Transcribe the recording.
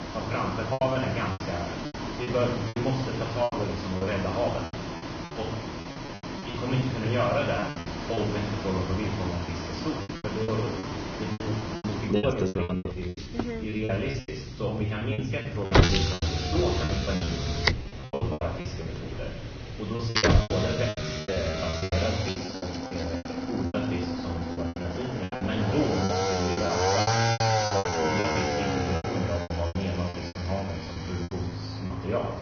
ta fram, för haven är ganska... Vi, bör, vi måste ta tag i liksom, och rädda haven. Och vi kommer inte kunna göra det om efterfrågan på vildfångad fisk är stor, för då, det, blir, det, blir, det går inte riktigt i, i realistiskt. Så om vi kan minska efterfrågan på vildfångad fisk, då kan vi ta in hållbara fiskemetoder. Och Då ser jag både växtbaserad fisk och eh, odlad fisk, som två alternativ till det här. Men då måste vi ju lösa, så att odlad fisk är inte är beroende av att ha nermald fisk från haven, som produktionsmaterial